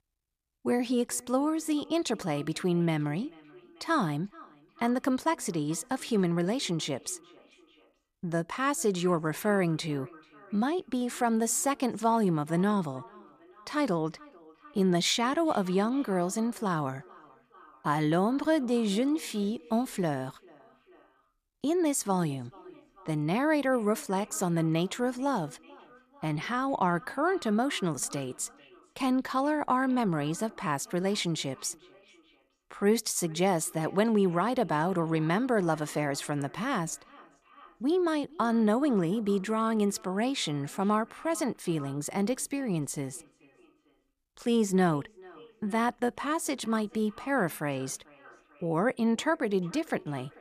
where he explores the interplay between memory time and the complexities of human relationships. the passage you're referring to might be from the second volume of the novel titled in the shadow of young girls in flower a l'ombre des jeunes filles en fleurs. In this volume, the narrator reflects on the nature of love and how our current emotional states can color our memories of past relationships. Proust suggests that when we write about or remember love affairs from the past, we might unknowingly be drawing inspiration from our present feelings and experiences. Please note that the passage might be paraphrased or interpreted differently.